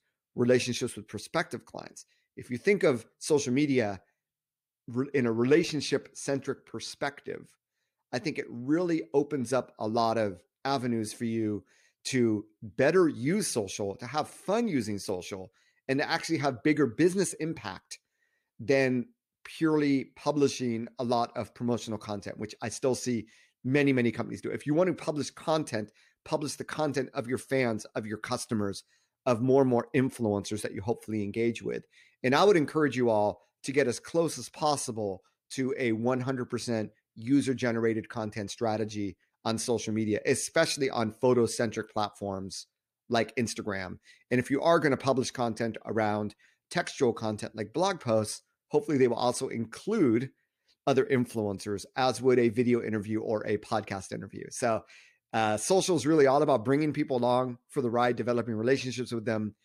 relationships with prospective clients. If you think of social media in a relationship centric perspective, I think it really opens up a lot of avenues for you. To better use social, to have fun using social, and to actually have bigger business impact than purely publishing a lot of promotional content, which I still see many, many companies do. If you want to publish content, publish the content of your fans, of your customers, of more and more influencers that you hopefully engage with. And I would encourage you all to get as close as possible to a 100% user generated content strategy. On social media, especially on photo centric platforms like Instagram. And if you are going to publish content around textual content like blog posts, hopefully they will also include other influencers, as would a video interview or a podcast interview. So, uh, social is really all about bringing people along for the ride, developing relationships with them.